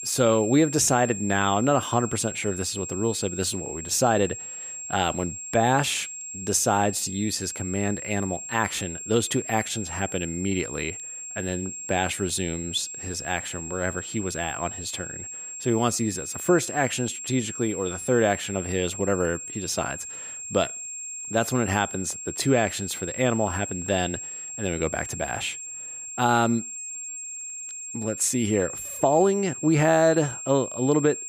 so we have decided now. I'm not 100 percent sure if this is what the rules say, but this is what we decided. Uh, when bash decides to use his command animal action those two actions happen immediately and then bash resumes his action wherever he was at on his turn so he wants to use it as the first action strategically or the third action of his whatever he decides but that's when it happens the two actions for the animal happen then and then we go back to bash um let's see here falling we had a, a little bit